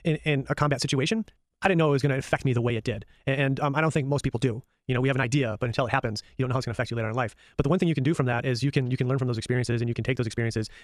In, in a combat situation i didn't know it was going to affect me the way it did and, and um, i don't think most people do you know we have an idea but until it happens you don't know how it's going to affect you later on in life but the one thing you can do from that is you can you can learn from those experiences and you can take those experiences